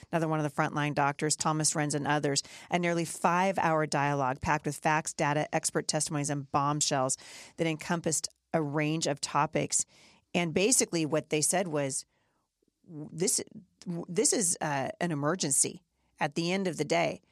another one of the frontline doctors, Thomas Renz, and others, a nearly five hour dialogue packed with facts, data, expert testimonies, and bombshells that encompassed a range of topics. And basically, what they said was this, this is uh, an emergency at the end of the day.